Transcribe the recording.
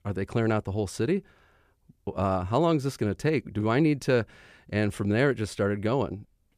are they clearing out the whole city? Uh, how long is this going to take? Do I need to? And from there, it just started going.